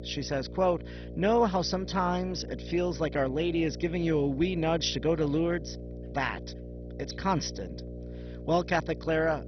She says, quote, "Know how sometimes it feels like our lady is giving you a wee nudge to go to Lourdes? That. It's constant." Well, Katha Clara,